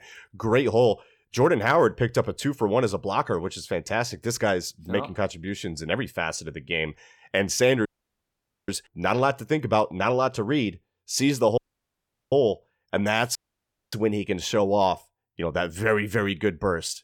Great hole. Jordan Howard picked up a 2 for 1 as a blocker, which is fantastic. This guy's oh. making contributions in every facet of the game. And Sanders, not a lot to think about, not a lot to read, sees the hole, and that's when he can show off, you know, that very, very good burst.